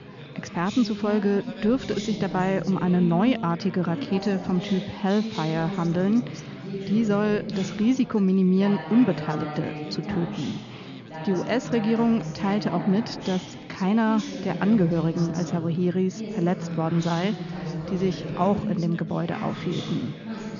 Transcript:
Experten zufolge dürfte es sich dabei um eine neuartige Rakete vom Typ Hellfire handeln. Die soll das Risiko minimieren, Unbeteiligte zu töten. Die US-Regierung teilte auch mit, dass keiner der Angehörigen Al-Sawahiris verletzt worden sei, die sich auch in dem Gebäude aufhielten.